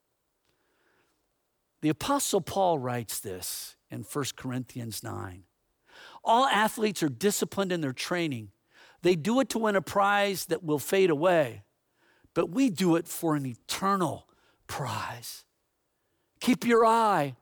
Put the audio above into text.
The Apostle Paul writes this in 1 Corinthians 9. All athletes are disciplined in their training. They do it to win a prize that will fade away, but we do it for an eternal prize. Keep your eye